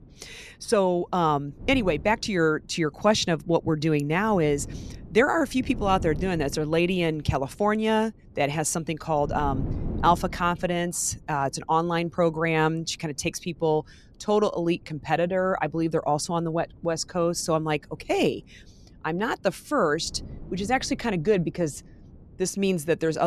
So um, anyway, back to your to your question of what we're doing now is there are a few people out there doing this. There's a lady in California that has something called. Um, Alpha Confidence. Uh, it's an online program. She kind of takes people, total elite competitor. I believe they're also on the West Coast. So I'm like, okay, I'm not the first, which is actually kind of good because this means that there's